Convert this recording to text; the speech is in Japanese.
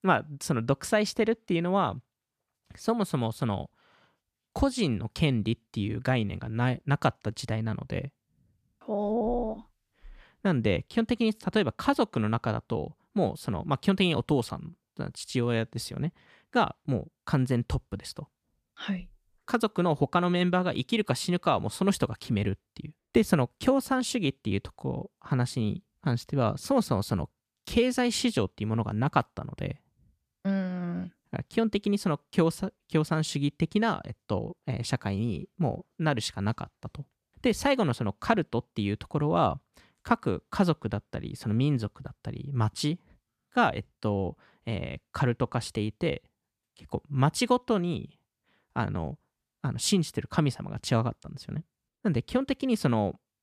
まあその独裁してるっていうのはそもそもその個人の権利っていう概念がな,なかった時代なのでーなんで基本的に例えば家族の中だともうその、まあ、基本的にお父さん父親ですよねがもう完全トップですと、はい、家族の他のメンバーが生きるか死ぬかはもうその人が決めるっていう。でその共産主義っていうとこ話に関してはそもそもその経済市場っていうものがなかったのでうん基本的にその共産主義的な、えっとえー、社会にもうなるしかなかったと。で最後のそのカルトっていうところは各家族だったりその民族だったり町が、えっとえー、カルト化していて結構町ごとにあのあの信じてる神様が違うかったんですよね。なんで基本的にその